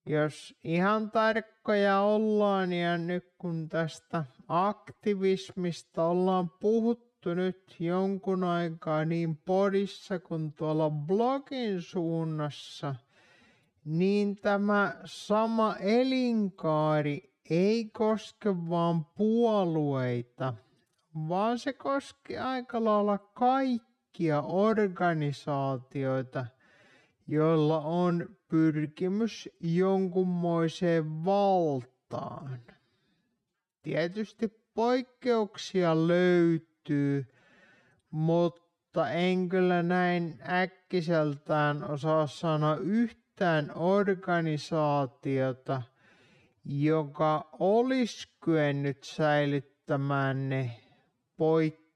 Jos ihan tarkkoja ollaan, ja nyt kun tästä aktivismista ollaan puhuttu nyt jonkun aikaa niin podissa kuin tuolla blogin suunnassa, niin tämä sama elinkaari ei koske vain puolueita, vaan se koskee aika lailla kaikkia organisaatioita, joilla on pyrkimys jonkunmoiseen valtaan. Tietysti poikkeuksia löytyy mutta en kyllä näin äkkiseltään osaa sanoa yhtään organisaatiota, joka olisi kyennyt säilyttämään ne